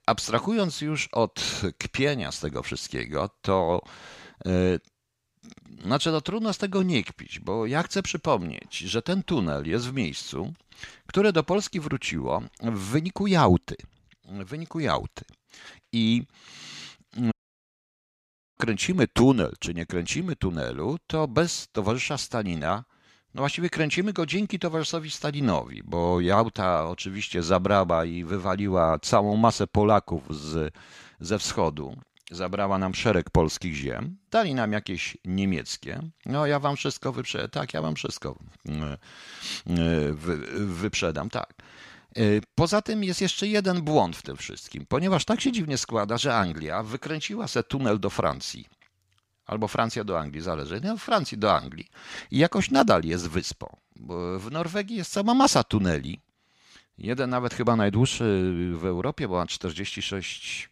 abstrahując już od kpienia z tego wszystkiego, to yy, znaczy to trudno z tego nie kpić, bo ja chcę przypomnieć, że ten tunel jest w miejscu, które do Polski wróciło w wyniku Jałty. W wyniku Jałty. I yy, kręcimy tunel, czy nie kręcimy tunelu, to bez towarzysza Stalina, no właściwie kręcimy go dzięki towarzyszowi Stalinowi, bo Jałta oczywiście zabrała i wywaliła całą masę Polaków z, ze wschodu zabrała nam szereg polskich ziem dali nam jakieś niemieckie no ja wam wszystko wyprzedam. tak ja wam wszystko wyprzedam tak poza tym jest jeszcze jeden błąd w tym wszystkim ponieważ tak się dziwnie składa że Anglia wykręciła se tunel do Francji albo Francja do Anglii zależy no Francji do Anglii i jakoś nadal jest wyspo bo w Norwegii jest sama masa tuneli jeden nawet chyba najdłuższy w Europie bo a 46